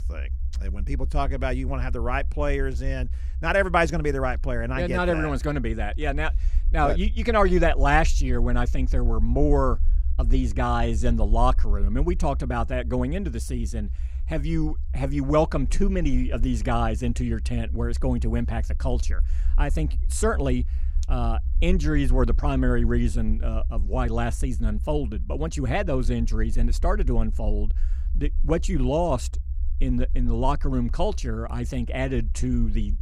thing. When people talk about you want to have the right players in, not everybody's going to be the right player, and I yeah, get not that. Not everyone's going to be that. Yeah. Now, now but, you, you can argue that last year when I think there were more. Of these guys in the locker room, and we talked about that going into the season. Have you have you welcomed too many of these guys into your tent where it's going to impact the culture? I think certainly uh, injuries were the primary reason uh, of why last season unfolded. But once you had those injuries and it started to unfold, the, what you lost in the in the locker room culture, I think, added to the